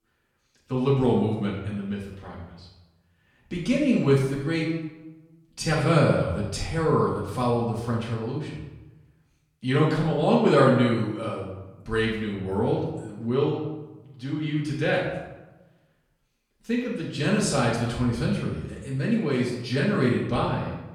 the liberal movement and the myth of progress. Beginning with the great terror, the terror that followed the French Revolution. You don't come along with our new, uh, brave new world, we'll do you to death think of the genocides of the 20th century in many ways generated by